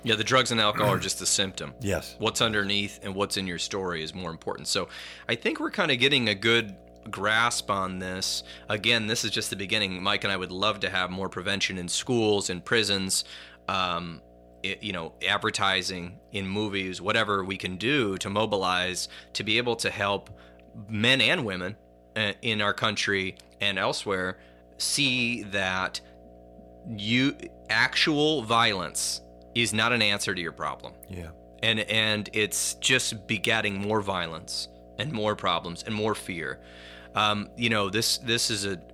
yeah, the drugs and alcohol are just a symptom, yes, what's underneath yes. and what's in your story is more important. So I think we're kind of getting a good grasp on this again, this is just the beginning. Mike and I would love to have more prevention in schools, in prisons, um, it, you know, advertising in movies, whatever we can do to mobilize to be able to help men and women in our country and elsewhere see that you actual violence is not an answer to your problem yeah and and it's just begetting more violence and more problems and more fear um, you know this this is a